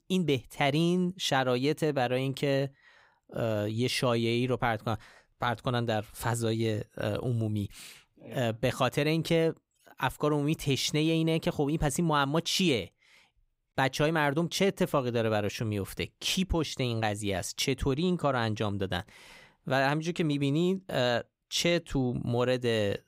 این بهترین شرایطه برای اینکه یه شایعی رو پرد کنن پرد کنن در فضای عمومی به خاطر اینکه افکار عمومی تشنه اینه که خب این پس این معما چیه بچه های مردم چه اتفاقی داره براشون میفته کی پشت این قضیه است چطوری این کار انجام دادن و همینجور که میبینید چه تو مورد